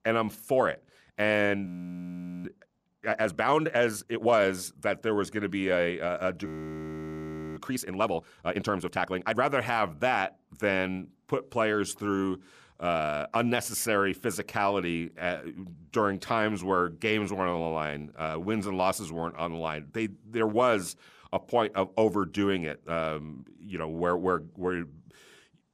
and I'm for it. And as bound as it was that there was going to be a, a, a decrease in level uh, in terms of tackling, I'd rather have that than put players through uh, unnecessary physicality at, during times where games weren't on the line, uh, wins and losses weren't on the line. They there was a point of overdoing it, um, you know, where where where